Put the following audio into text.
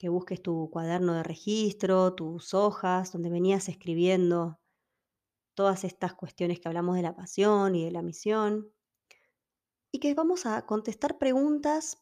busques tu cuaderno de registro, tus hojas, donde venías escribiendo todas estas cuestiones que hablamos de la pasión y de la misión, y que vamos a contestar preguntas